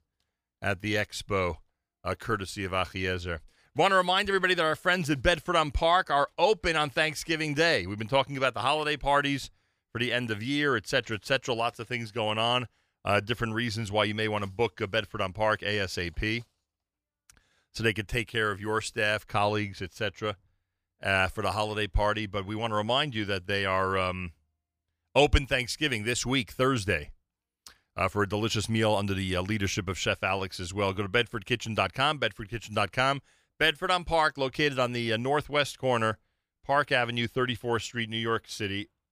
at the expo, uh, courtesy of achiezer want to remind everybody that our friends at Bedford-on Park are open on Thanksgiving day we've been talking about the holiday parties for the end of year etc cetera, etc cetera. lots of things going on uh, different reasons why you may want to book a Bedford on Park ASAP so they could take care of your staff colleagues etc uh, for the holiday party but we want to remind you that they are um, open Thanksgiving this week Thursday uh, for a delicious meal under the uh, leadership of chef Alex as well go to bedfordkitchen.com BedfordKitchen.com. Bedford-on-Park, located on the uh, northwest corner, Park Avenue, 34th Street, New York City.